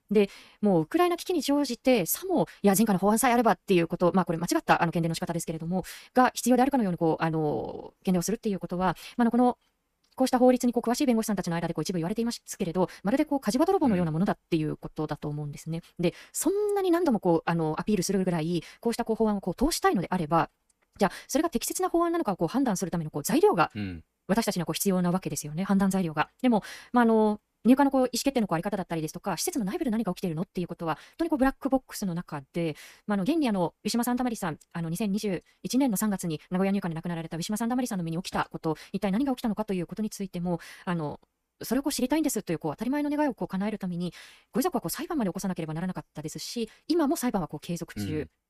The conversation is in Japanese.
でもうウクライナ危機に乗じてさもいや前回の法案さえあればっていうこと、まあ、これ間違った検伝の,の仕方ですけれどもが必要であるかのように検限をするっていうことは、まあ、あのこのこうした法律にこう詳しい弁護士さんたちの間でこう一部言われていますけれど、まるでこう火事場泥棒のようなものだっていうことだと思うんですね。うん、で、そんなに何度もこうあのアピールするぐらい、こうしたこう法案をこう通したいのであれば、じゃあ、それが適切な法案なのかをこう判断するためのこう材料が、私たちにはこう必要なわけですよね、うん、判断材料が。でも、まああの入荷のこう意思決定のあり方だったりですとか施設の内部で何が起きているのっていうことは本当にこうブラックボックスの中で、まあ、あの現にウィシュマ・サンダマリさん,さんあの2021年の3月に名古屋入荷で亡くなられたウィシュマ・サンダマリさんの身に起きたこと一体何が起きたのかということについてもあのそれをこう知りたいんですという,こう当たり前の願いをこう叶えるためにご遺族はこう裁判まで起こさなければならなかったですし、今も裁判はこう継続中